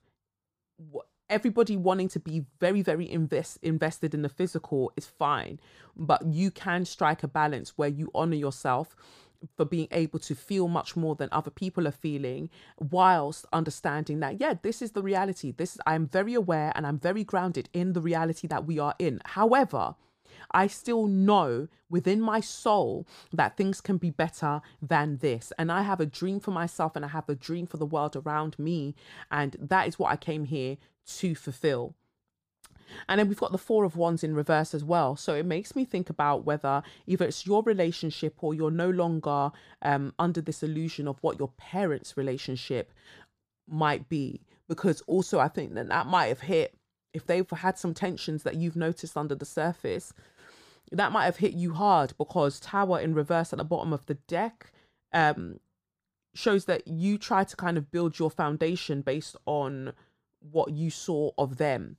Everybody wanting to be very, very invest- invested in the physical is fine, but you can strike a balance where you honor yourself for being able to feel much more than other people are feeling whilst understanding that yeah this is the reality this I am very aware and I'm very grounded in the reality that we are in however I still know within my soul that things can be better than this and I have a dream for myself and I have a dream for the world around me and that is what I came here to fulfill and then we've got the four of wands in reverse as well so it makes me think about whether either it's your relationship or you're no longer um, under this illusion of what your parents relationship might be because also i think that that might have hit if they've had some tensions that you've noticed under the surface that might have hit you hard because tower in reverse at the bottom of the deck um, shows that you try to kind of build your foundation based on what you saw of them